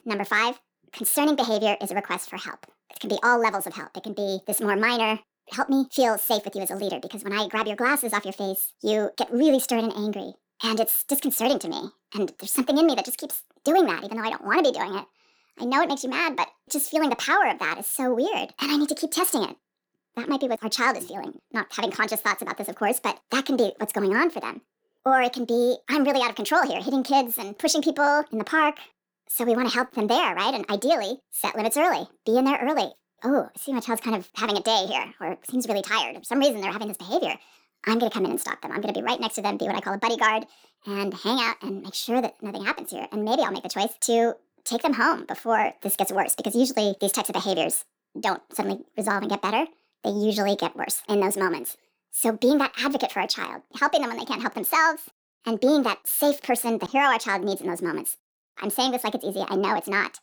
number five concerning behavior is a request for help. It can be all levels of help, it can be this more minor. Help me feel safe with you as a leader because when I grab your glasses off your face, you get really stern and angry. And it's disconcerting to me. And there's something in me that just keeps doing that, even though I don't want to be doing it. I know it makes you mad, but just feeling the power of that is so weird. And I need to keep testing it. That might be what our child is feeling, not having conscious thoughts about this, of course, but that can be what's going on for them. Or it can be, I'm really out of control here, hitting kids and pushing people in the park. So we want to help them there, right? And ideally, set limits early, be in there early. Oh, I see my child's kind of having a day here, or seems really tired. For some reason, they're having this behavior. I'm going to come in and stop them. I'm going to be right next to them, be what I call a buddy guard, and hang out and make sure that nothing happens here. And maybe I'll make the choice to. Take them home before this gets worse, because usually these types of behaviors don't suddenly resolve and get better. They usually get worse in those moments. So, being that advocate for our child, helping them when they can't help themselves, and being that safe person, the hero our child needs in those moments. I'm saying this like it's easy. I know it's not.